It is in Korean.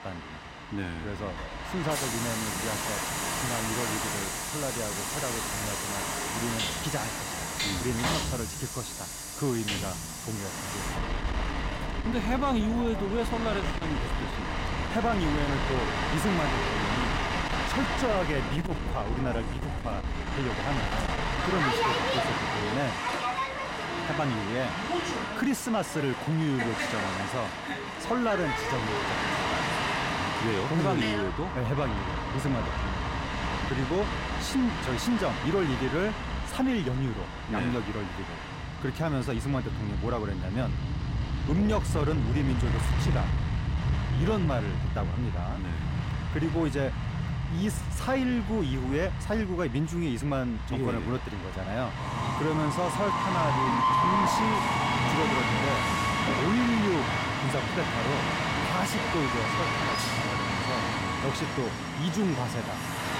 겁니다. 네. 그래서 순사들 이내는 우리한테 지난 1월 1일을 설날이하고 새라고 강요하지만 우리는 지키지 않을 것이다. 음. 우리는 음력설을 지킬 것이다. 그 의미가 동요에 담겨 있다는 거죠. 근데 해방 이후에도 왜 설날에 순환이 계속됐습니까? 해방 이후에는 또 이승만 대통령이 어. 철저하게 미국화 우리나라를 미국화 하려고 하는 그런 의식을 갖고 있었기 때문에 해방 이후에 크리스마스를 공휴일로 지정하면서 설날은 지정을 하지 않았습니다. 아 그래요? 공휴일. 해방 이후에도? 네 해방 이후에 이승만 어. 대통령이 그리고 신저 신정 1월 1일을 3일 연휴로 네. 양력 1월 1일을 그렇게 하면서 이승만 대통령이 뭐라 그랬냐면. 음력설은 우리 민족의 수치다. 이런 말을 했다고 합니다. 네. 그리고 이제 4.19 이후에 4.19가 민중의 이승만 정권을 예. 무너뜨린 거잖아요. 그러면서 설 탄압이 잠시 줄어들었는데 5.16 군사 쿠데타로 다시 또 이제 설 탄압이 강화되면서 역시 또 이중과세다.